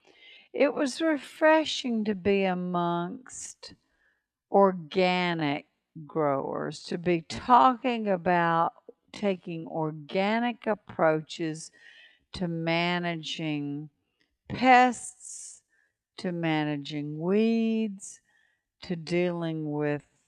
It was refreshing to be amongst organic growers, to be talking about taking organic approaches to managing pests, to managing weeds, to dealing with,